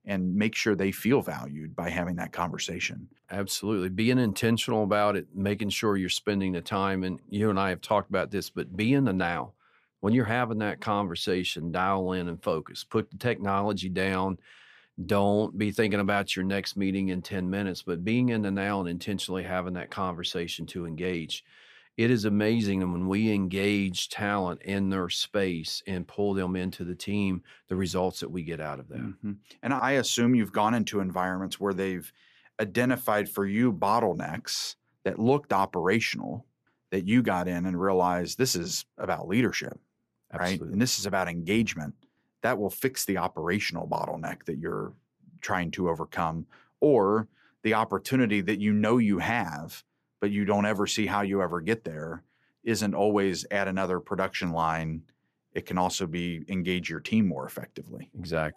and make sure they feel valued by having that conversation absolutely being intentional about it making sure you're spending the time and you and i have talked about this but being in the now when you're having that conversation dial in and focus put the technology down don't be thinking about your next meeting in 10 minutes but being in the now and intentionally having that conversation to engage it is amazing when we engage talent in their space and pull them into the team, the results that we get out of them. Mm-hmm. And I assume you've gone into environments where they've identified for you bottlenecks that looked operational that you got in and realized this is about leadership. Absolutely. Right? And this is about engagement. That will fix the operational bottleneck that you're trying to overcome or the opportunity that you know you have but you don't ever see how you ever get there isn't always at another production line it can also be engage your team more effectively